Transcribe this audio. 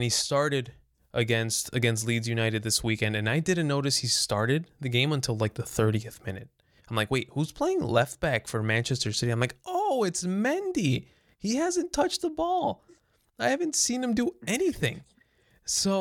he started against against Leeds United this weekend. And I didn't notice he started the game until like the 30th minute. I'm like, wait, who's playing left back for Manchester City? I'm like, oh, it's Mendy. He hasn't touched the ball. I haven't seen him do anything. So